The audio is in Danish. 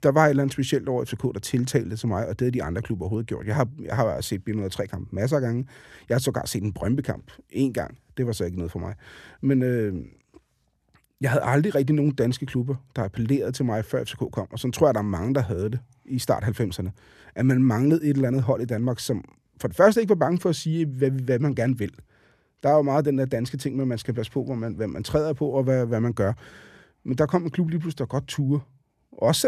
Der var et eller andet specielt over FCK, der tiltalte til mig, og det er de andre klubber overhovedet gjort. Jeg har set B103-kamp masser af gange. Jeg har sågar set en brømpekamp en gang. Det var så ikke noget for mig. Men... Jeg havde aldrig rigtig nogen danske klubber, der appellerede til mig, før FCK kom. Og så tror jeg, der er mange, der havde det i start-90'erne. At man manglede et eller andet hold i Danmark, som for det første ikke var bange for at sige, hvad, hvad man gerne vil. Der var jo meget af den der danske ting med, at man skal passe på, på, man, hvad man træder på og hvad, hvad man gør. Men der kom en klub lige pludselig, der godt ture. Også